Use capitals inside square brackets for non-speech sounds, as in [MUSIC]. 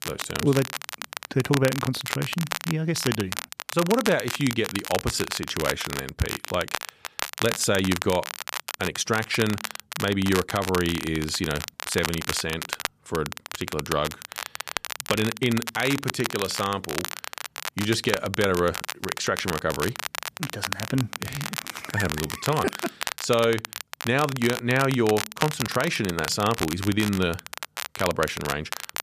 those terms. Well, they. Do They talk about it in concentration. Yeah, I guess they do. So, what about if you get the opposite situation then, Pete? Like, let's say you've got an extraction. Maybe your recovery is, you know, seventy percent for a particular drug, but in, in a particular sample, you just get a better re- extraction recovery. It doesn't happen. [LAUGHS] that happens all the time. [LAUGHS] so now that you now your concentration in that sample is within the calibration range,